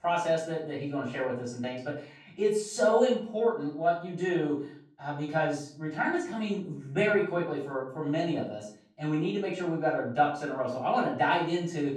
that, that he's going to share with us and things but it's so important what you do uh, because retirement's coming very quickly for for many of us and we need to make sure we've got our ducks in a row so i want to dive into